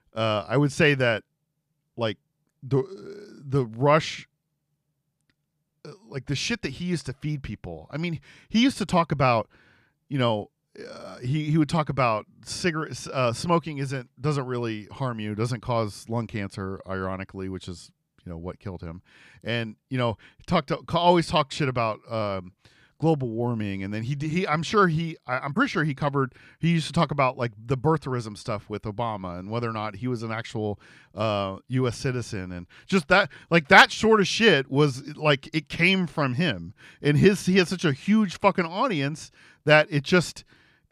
Uh, I would say that, like the the rush, like the shit that he used to feed people. I mean, he used to talk about, you know, uh, he he would talk about cigarettes. Uh, smoking isn't doesn't really harm you. Doesn't cause lung cancer. Ironically, which is you know what killed him, and you know talk to, always talked shit about. Um, Global warming, and then he—I'm he, sure he—I'm pretty sure he covered—he used to talk about like the birtherism stuff with Obama and whether or not he was an actual uh, U.S. citizen, and just that, like that sort of shit was like it came from him. And his—he has such a huge fucking audience that it